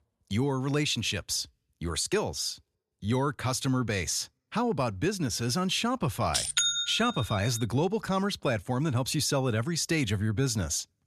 Your relationships, your skills, your customer base. How about businesses on Shopify? shopify is the global commerce platform that helps you sell at every stage of your business